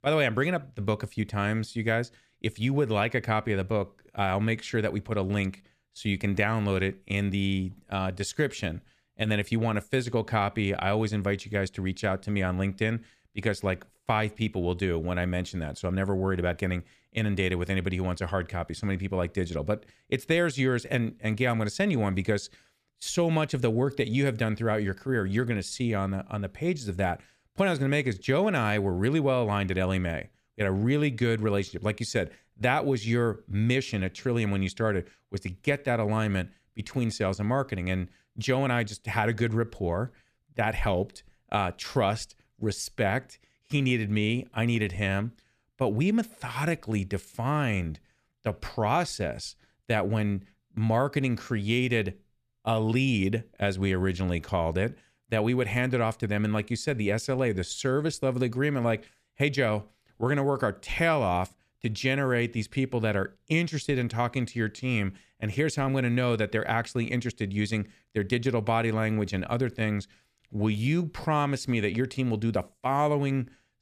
By the way, I'm bringing up the book a few times, you guys. If you would like a copy of the book, I'll make sure that we put a link so you can download it in the uh, description. And then if you want a physical copy, I always invite you guys to reach out to me on LinkedIn because like five people will do when I mention that. So I'm never worried about getting inundated with anybody who wants a hard copy. So many people like digital, but it's theirs, yours. And, and Gail, I'm going to send you one because so much of the work that you have done throughout your career, you're going to see on the on the pages of that. Point I was going to make is Joe and I were really well aligned at Ellie Mae. We had a really good relationship. Like you said, that was your mission at Trillium when you started was to get that alignment between sales and marketing. And Joe and I just had a good rapport. That helped uh, trust, respect. He needed me. I needed him. But we methodically defined the process that when marketing created a lead, as we originally called it. That we would hand it off to them, and like you said, the SLA, the Service Level Agreement, like, hey Joe, we're gonna work our tail off to generate these people that are interested in talking to your team. And here's how I'm gonna know that they're actually interested using their digital body language and other things. Will you promise me that your team will do the following